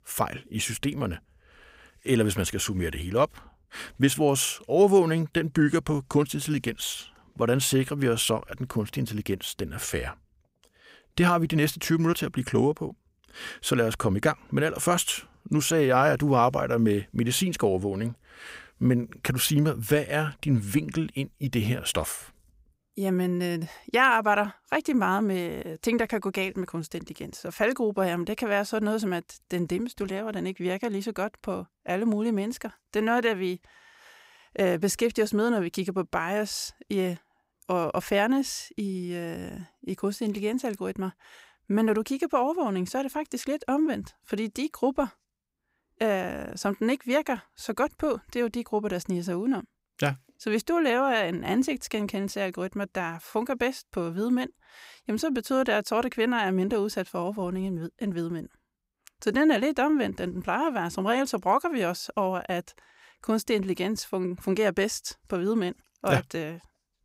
fejl i systemerne. Eller hvis man skal summere det hele op. Hvis vores overvågning den bygger på kunstig intelligens, hvordan sikrer vi os så, at den kunstige intelligens den er fair? Det har vi de næste 20 minutter til at blive klogere på. Så lad os komme i gang. Men allerførst, nu sagde jeg, at du arbejder med medicinsk overvågning. Men kan du sige mig, hvad er din vinkel ind i det her stof? Jamen, jeg arbejder rigtig meget med ting, der kan gå galt med kunstig intelligens. Og faldgrupper jamen det kan være sådan noget som, at den dimmes, du laver, den ikke virker lige så godt på alle mulige mennesker. Det er noget, der vi beskæftiger os med, når vi kigger på bias og fairness i kunstig intelligensalgoritmer. Men når du kigger på overvågning, så er det faktisk lidt omvendt. Fordi de grupper, som den ikke virker så godt på, det er jo de grupper, der sniger sig udenom. Ja. Så hvis du laver en ansigtsgenkendelse af algoritmer, der fungerer bedst på hvide mænd, jamen så betyder det, at sorte kvinder er mindre udsat for overvågning end hvide mænd. Så den er lidt omvendt, end den plejer at være. Som regel så brokker vi os over, at kunstig intelligens fungerer bedst på hvide mænd, og ja. at øh